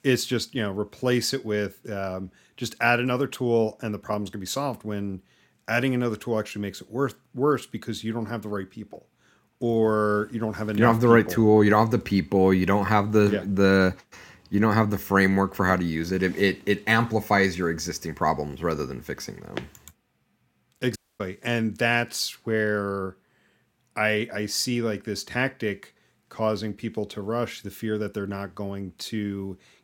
It's just, you know, replace it with um, just add another tool and the problem's going to be solved when adding another tool actually makes it worth, worse because you don't have the right people or you don't have enough. You don't have the people. right tool. You don't have the people. You don't have the yeah. the you don't have the framework for how to use it. it it it amplifies your existing problems rather than fixing them exactly and that's where i i see like this tactic causing people to rush the fear that they're not going to